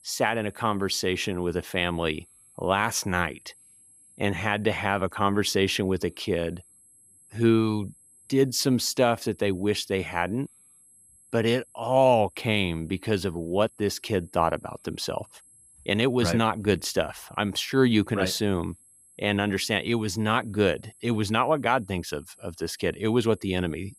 sat in a conversation with a family last night and had to have a conversation with a kid who did some stuff that they wish they hadn't, but it all came because of what this kid thought about themselves. And it was right. not good stuff. I'm sure you can right. assume. And understand it was not good. It was not what God thinks of, of this kid. It was what the enemy